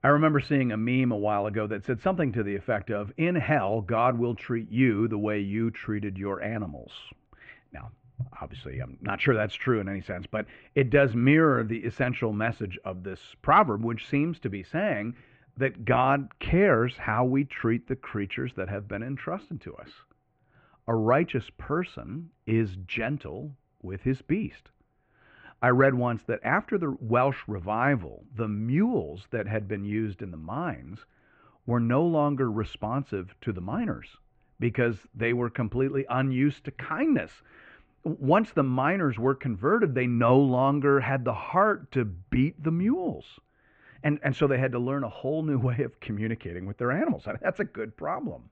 I remember seeing a meme a while ago that said something to the effect of In hell, God will treat you the way you treated your animals. Now, obviously, I'm not sure that's true in any sense, but it does mirror the essential message of this proverb, which seems to be saying, that God cares how we treat the creatures that have been entrusted to us. A righteous person is gentle with his beast. I read once that after the Welsh revival, the mules that had been used in the mines were no longer responsive to the miners because they were completely unused to kindness. Once the miners were converted, they no longer had the heart to beat the mules. And, and so they had to learn a whole new way of communicating with their animals. I mean, that's a good problem.